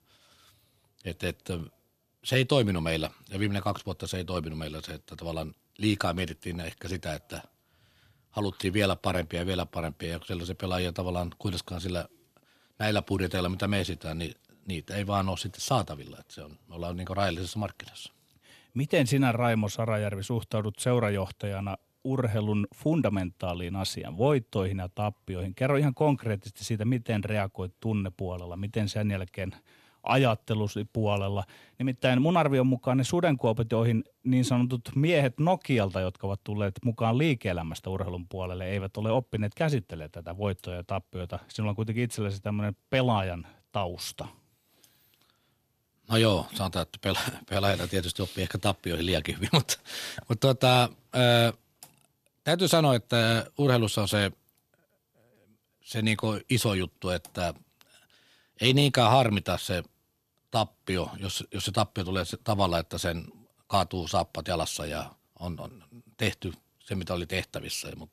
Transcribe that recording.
et, se ei toiminut meillä. Ja viimeinen kaksi vuotta se ei toiminut meillä. Se, että tavallaan liikaa mietittiin ehkä sitä, että haluttiin vielä parempia ja vielä parempia. Ja kun sellaisia pelaajia tavallaan kuitenkaan sillä näillä budjeteilla, mitä me esitään, niin niitä ei vaan ole sitten saatavilla. Että se on, me ollaan niin rajallisessa markkinassa. Miten sinä Raimo Sarajärvi suhtaudut seurajohtajana urheilun fundamentaaliin asian, voittoihin ja tappioihin. Kerro ihan konkreettisesti siitä, miten reagoit tunnepuolella, miten sen jälkeen ajattelusi puolella. Nimittäin mun arvion mukaan ne sudenkuopit, niin sanotut miehet Nokialta, jotka ovat tulleet mukaan liike-elämästä urheilun puolelle, eivät ole oppineet käsittelemään tätä voittoja ja tappioita. Sinulla on kuitenkin itsellesi tämmöinen pelaajan tausta. No joo, sanotaan, että pelaajana tietysti oppii ehkä tappioihin liiankin hyvin, mutta, mutta tuota, täytyy sanoa, että urheilussa on se, se niin iso juttu, että ei niinkään harmita se tappio, jos, jos se tappio tulee se tavalla, että sen kaatuu sappa jalassa ja on, on tehty se, mitä oli tehtävissä.